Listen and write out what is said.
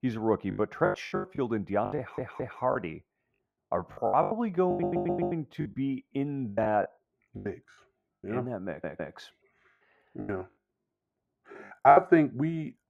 he's a rookie, but Trent Sherfield and Deontay Hardy are probably going to be in that mix. Yeah. In that mix, yeah. I think we